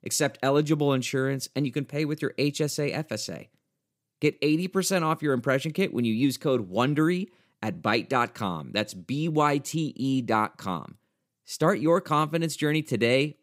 Accept eligible insurance, and you can pay with your HSA FSA. Get 80% off your impression kit when you use code WONDERY at That's Byte.com. That's B-Y-T-E dot Start your confidence journey today